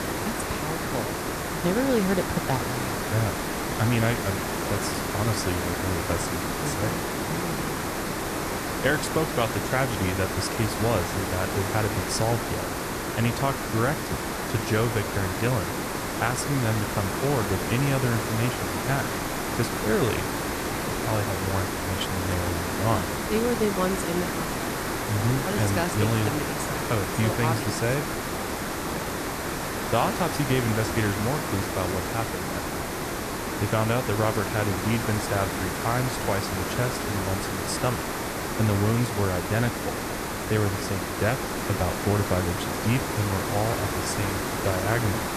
That's powerful. I've never really heard it put that way. Yeah, I mean, I—that's honestly like one of the best things you could mm-hmm. say. Totally eric spoke about the tragedy that this case was and that it hadn't been solved yet and he talked directly to joe victor and dylan asking them to come forward with any other information they had because clearly they probably had more information than they were leading yeah, on. they were the ones in the house that night mm-hmm. how disgusting you only for them to be silent i have a few so things obvious. to say yeah Ugh. the autopsy gave investigators more clues about what happened that night they found out that robert had indeed been stabbed three times twice in the chest and once in the stomach. And the wounds were identical. They were the same depth, about four to five inches deep, and were all at the same diagonal,